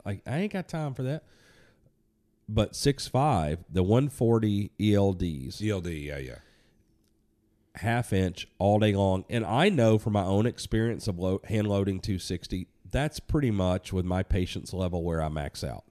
I I ain't got time for that. But six five, the one forty ELDs, ELD, yeah, yeah, half inch all day long. And I know from my own experience of lo- hand loading two sixty, that's pretty much with my patience level where I max out.